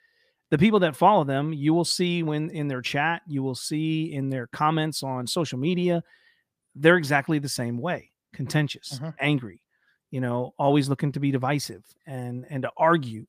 the people that follow them, you will see when in their chat, you will see in their comments on social media, they're exactly the same way, contentious, uh-huh. angry, you know, always looking to be divisive and and to argue